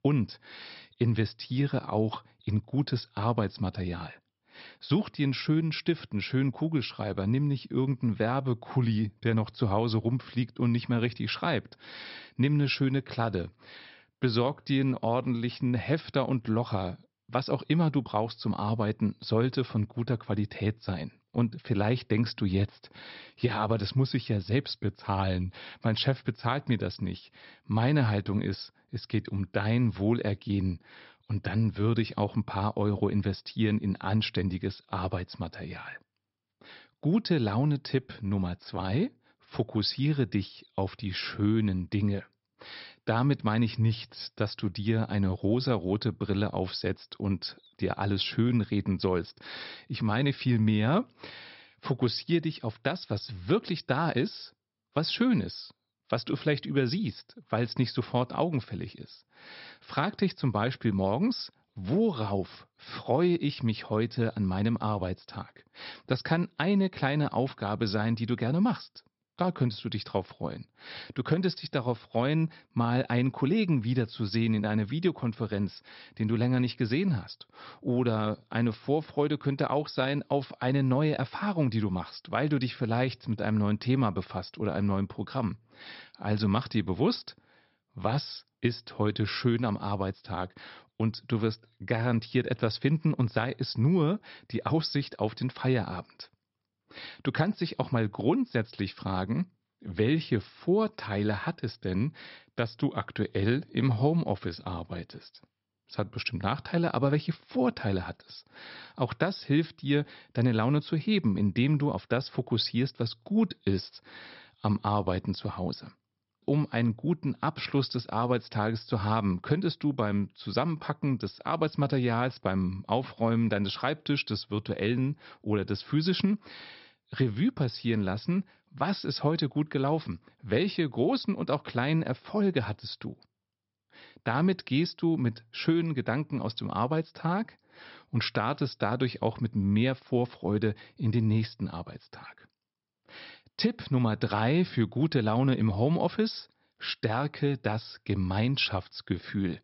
Und investiere auch in gutes Arbeitsmaterial. Such dir einen schönen Stiften, schönen Kugelschreiber. Nimm nicht irgendeinen Werbekulli, der noch zu Hause rumfliegt und nicht mehr richtig schreibt. Nimm eine schöne Kladde. Besorg dir einen ordentlichen Hefter und Locher. Was auch immer du brauchst zum Arbeiten, sollte von guter Qualität sein. Und vielleicht denkst du jetzt, ja, aber das muss ich ja selbst bezahlen. Mein Chef bezahlt mir das nicht. Meine Haltung ist, es geht um dein Wohlergehen. Und dann würde ich auch ein paar Euro investieren in anständiges Arbeitsmaterial. Gute Laune-Tipp Nummer 2. Fokussiere dich auf die schönen Dinge. Damit meine ich nicht, dass du dir eine rosarote Brille aufsetzt und dir alles schön reden sollst. Ich meine vielmehr, fokussiere dich auf das, was wirklich da ist, was schön ist, was du vielleicht übersiehst, weil es nicht sofort augenfällig ist. Frag dich zum Beispiel morgens, worauf freue ich mich heute an meinem Arbeitstag? Das kann eine kleine Aufgabe sein, die du gerne machst. Da könntest du dich drauf freuen. Du könntest dich darauf freuen, mal einen Kollegen wiederzusehen in einer Videokonferenz, den du länger nicht gesehen hast. Oder eine Vorfreude könnte auch sein auf eine neue Erfahrung, die du machst, weil du dich vielleicht mit einem neuen Thema befasst oder einem neuen Programm. Also mach dir bewusst, was ist heute schön am Arbeitstag? Und du wirst garantiert etwas finden und sei es nur die Aussicht auf den Feierabend. Du kannst dich auch mal grundsätzlich fragen, welche Vorteile hat es denn, dass du aktuell im Homeoffice arbeitest? Es hat bestimmt Nachteile, aber welche Vorteile hat es? Auch das hilft dir, deine Laune zu heben, indem du auf das fokussierst, was gut ist am Arbeiten zu Hause. Um einen guten Abschluss des Arbeitstages zu haben, könntest du beim Zusammenpacken des Arbeitsmaterials, beim Aufräumen deines Schreibtisches, des virtuellen oder des physischen Revue passieren lassen, was ist heute gut gelaufen, welche großen und auch kleinen Erfolge hattest du. Damit gehst du mit schönen Gedanken aus dem Arbeitstag und startest dadurch auch mit mehr Vorfreude in den nächsten Arbeitstag. Tipp Nummer drei für gute Laune im Homeoffice. Stärke das Gemeinschaftsgefühl.